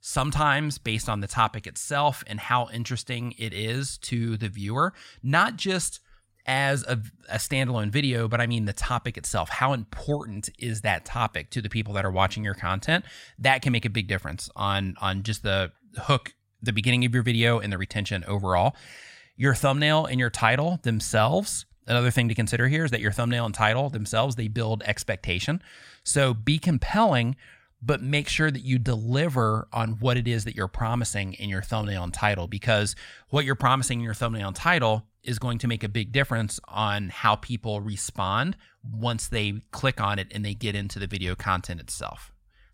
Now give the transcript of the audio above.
sometimes based on the topic itself and how interesting it is to the viewer not just as a, a standalone video but i mean the topic itself how important is that topic to the people that are watching your content that can make a big difference on on just the hook the beginning of your video and the retention overall your thumbnail and your title themselves another thing to consider here is that your thumbnail and title themselves they build expectation so be compelling but make sure that you deliver on what it is that you're promising in your thumbnail and title because what you're promising in your thumbnail and title is going to make a big difference on how people respond once they click on it and they get into the video content itself